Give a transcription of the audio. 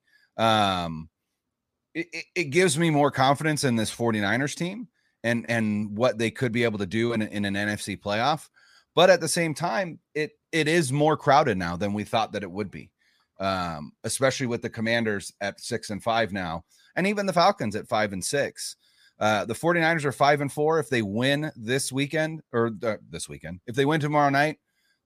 um it, it gives me more confidence in this 49ers team and and what they could be able to do in, in an nfc playoff but at the same time it it is more crowded now than we thought that it would be um, especially with the commanders at six and five now and even the falcons at five and six uh, the 49ers are five and four if they win this weekend or th- this weekend if they win tomorrow night